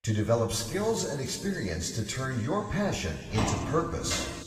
to develop skills and experience to turn your passion into purpose